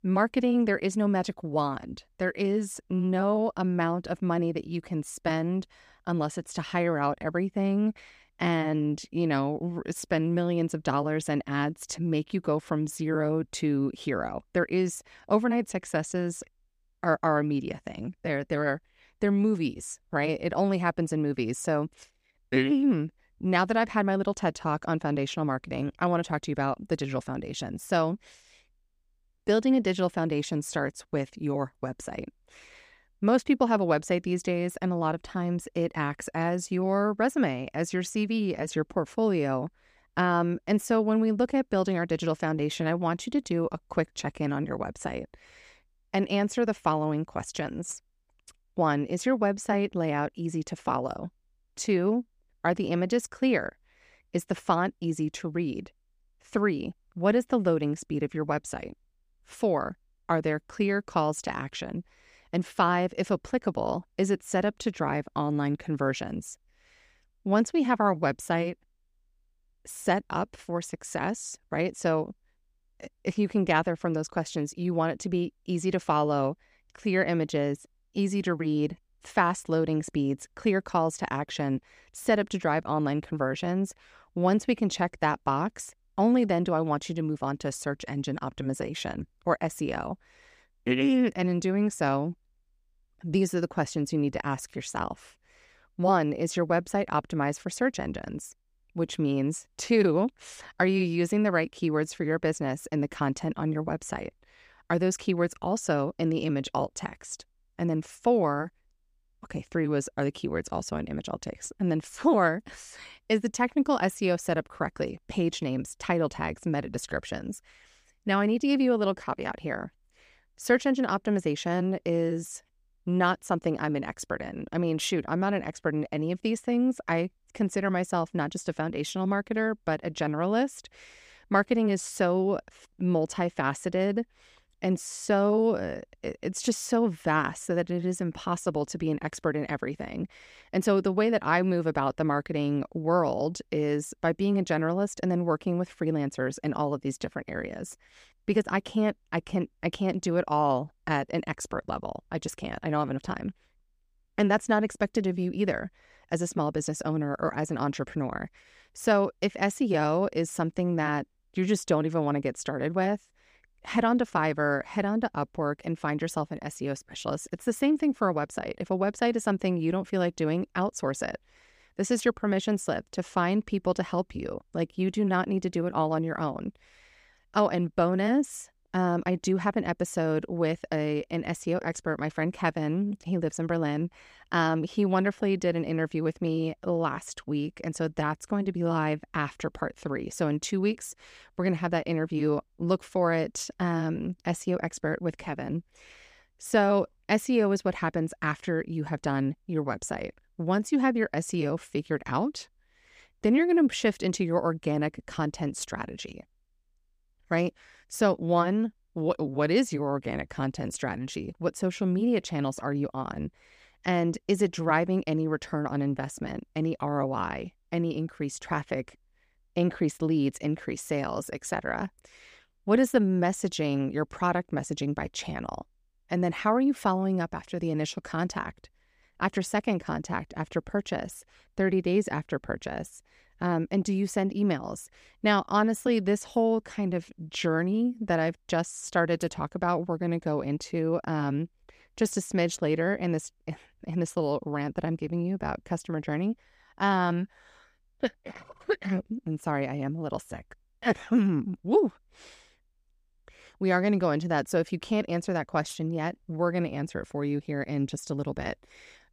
Marketing, there is no magic wand. There is no amount of money that you can spend unless it's to hire out everything and, you know, spend millions of dollars and ads to make you go from zero to hero. There is overnight successes are are a media thing. there there are they're movies, right? It only happens in movies. So. Now that I've had my little TED talk on foundational marketing, I want to talk to you about the digital foundation. So, building a digital foundation starts with your website. Most people have a website these days, and a lot of times it acts as your resume, as your CV, as your portfolio. Um, and so, when we look at building our digital foundation, I want you to do a quick check in on your website and answer the following questions One, is your website layout easy to follow? Two, are the images clear? Is the font easy to read? Three, what is the loading speed of your website? Four, are there clear calls to action? And five, if applicable, is it set up to drive online conversions? Once we have our website set up for success, right? So if you can gather from those questions, you want it to be easy to follow, clear images, easy to read. Fast loading speeds, clear calls to action, set up to drive online conversions. Once we can check that box, only then do I want you to move on to search engine optimization or SEO. And in doing so, these are the questions you need to ask yourself. One, is your website optimized for search engines? Which means, two, are you using the right keywords for your business in the content on your website? Are those keywords also in the image alt text? And then, four, okay three was are the keywords also on image alt text and then four is the technical seo set up correctly page names title tags meta descriptions now i need to give you a little caveat here search engine optimization is not something i'm an expert in i mean shoot i'm not an expert in any of these things i consider myself not just a foundational marketer but a generalist marketing is so multifaceted and so uh, it's just so vast so that it is impossible to be an expert in everything and so the way that i move about the marketing world is by being a generalist and then working with freelancers in all of these different areas because i can't i can i can't do it all at an expert level i just can't i don't have enough time and that's not expected of you either as a small business owner or as an entrepreneur so if seo is something that you just don't even want to get started with Head on to Fiverr, head on to Upwork, and find yourself an SEO specialist. It's the same thing for a website. If a website is something you don't feel like doing, outsource it. This is your permission slip to find people to help you. Like you do not need to do it all on your own. Oh, and bonus. Um, I do have an episode with a, an SEO expert, my friend Kevin. He lives in Berlin. Um, he wonderfully did an interview with me last week. And so that's going to be live after part three. So, in two weeks, we're going to have that interview. Look for it, um, SEO expert with Kevin. So, SEO is what happens after you have done your website. Once you have your SEO figured out, then you're going to shift into your organic content strategy right so one wh- what is your organic content strategy what social media channels are you on and is it driving any return on investment any roi any increased traffic increased leads increased sales etc what is the messaging your product messaging by channel and then how are you following up after the initial contact after second contact after purchase 30 days after purchase um, and do you send emails? Now, honestly, this whole kind of journey that I've just started to talk about, we're gonna go into um, just a smidge later in this in this little rant that I'm giving you about customer journey. Um I'm sorry, I am a little sick. we are gonna go into that. So if you can't answer that question yet, we're gonna answer it for you here in just a little bit.